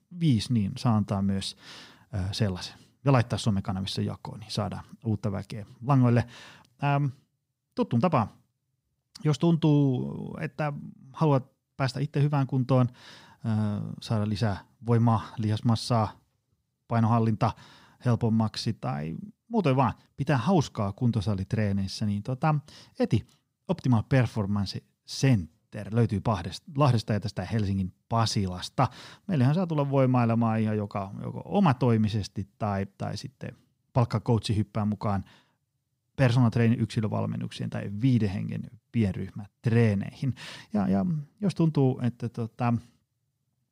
viisi, niin saantaa myös öö, sellaisen. Ja laittaa kanavissa jakoon, niin saadaan uutta väkeä langoille. Öö, Tuttuun tapaan jos tuntuu, että haluat päästä itse hyvään kuntoon, saada lisää voimaa, lihasmassaa, painohallinta helpommaksi tai muuten vaan pitää hauskaa kuntosalitreeneissä, niin eti Optimal Performance Center. löytyy Pahdesta, Lahdesta ja tästä Helsingin Pasilasta. Meillähän saa tulla voimailemaan ihan joka, joko omatoimisesti tai, tai sitten hyppää mukaan personal training yksilövalmennuksien tai viiden hengen treeneihin. Ja, ja jos tuntuu, että tuota,